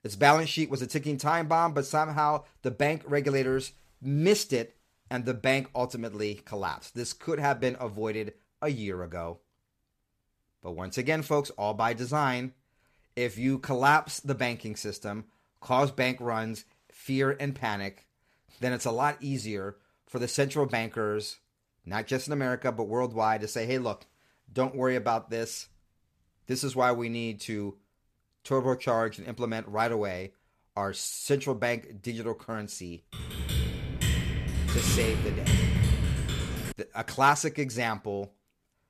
Its balance sheet was a ticking time bomb, but somehow the bank regulators missed it and the bank ultimately collapsed. This could have been avoided a year ago. But once again, folks, all by design, if you collapse the banking system, cause bank runs, fear, and panic, then it's a lot easier for the central bankers, not just in America, but worldwide, to say, hey, look, don't worry about this. This is why we need to turbocharge and implement right away our central bank digital currency to save the day. A classic example